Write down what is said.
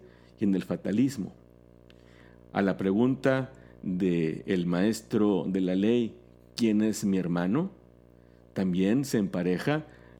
y en el fatalismo. A la pregunta de el maestro de la ley, ¿quién es mi hermano? También se empareja